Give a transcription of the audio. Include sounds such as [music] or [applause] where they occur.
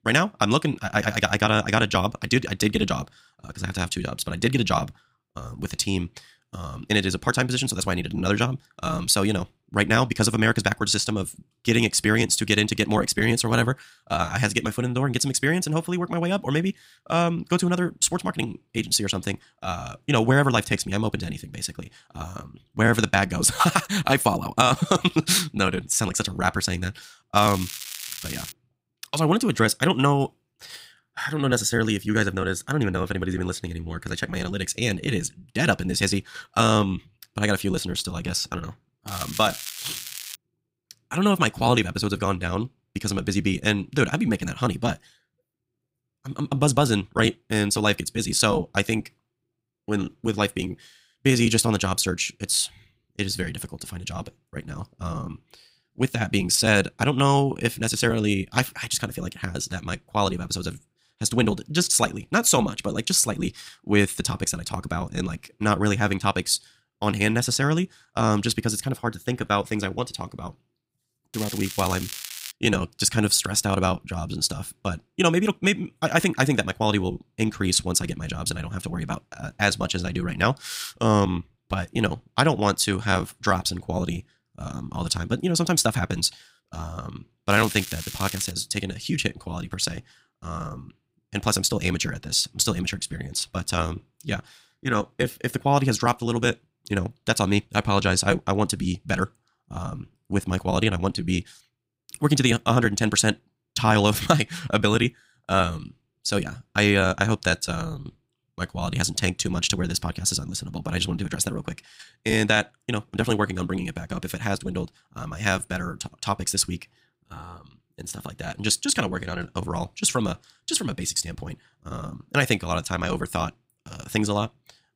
right now I'm looking. I, I I got I got a I got a job. I did I did get a job uh because I have to have two jobs, but I did get a job uh, with the team. Um and it is a part-time position, so that's why I needed another job. Um so you know, right now, because of America's backward system of getting experience to get in to get more experience or whatever, uh I had to get my foot in the door and get some experience and hopefully work my way up, or maybe. Um go to another sports marketing agency or something. Uh you know, wherever life takes me, I'm open to anything basically. Um wherever the bag goes, [laughs] I follow. Um uh, [laughs] No dude, sound like such a rapper saying that. Um But yeah. Also I wanted to address I don't know. I don't know necessarily if you guys have noticed. I don't even know if anybody's even listening anymore because I checked my analytics and it is dead up in this hizzy. Um but I got a few listeners still, I guess. I don't know. Um, but I don't know if my quality of episodes have gone down because I'm a busy bee. And dude, I'd be making that honey, but I'm I'm a buzz buzzing, right? And so life gets busy. So I think when with life being busy just on the job search it's it is very difficult to find a job right now um with that being said i don't know if necessarily i i just kind of feel like it has that my quality of episodes have has dwindled just slightly not so much but like just slightly with the topics that i talk about and like not really having topics on hand necessarily um just because it's kind of hard to think about things i want to talk about Throughout the week, while I'm, you know, just kind of stressed out about jobs and stuff. But, you know, maybe it'll, maybe I, I think, I think that my quality will increase once I get my jobs and I don't have to worry about uh, as much as I do right now. Um, but, you know, I don't want to have drops in quality um, all the time. But, you know, sometimes stuff happens. Um, but I don't think that the podcast has taken a huge hit in quality per se. Um, and plus, I'm still amateur at this. I'm still amateur experience. But, um, yeah, you know, if, if the quality has dropped a little bit, you know, that's on me. I apologize. I, I want to be better, um, with my quality and I want to be working to the 110% tile of my ability. Um, so yeah, I, uh, I hope that, um, my quality hasn't tanked too much to where this podcast is unlistenable but i just wanted to address that real quick and that you know i'm definitely working on bringing it back up if it has dwindled um, i have better to- topics this week um, and stuff like that and just just kind of working on it overall just from a just from a basic standpoint um, and i think a lot of the time i overthought uh, things a lot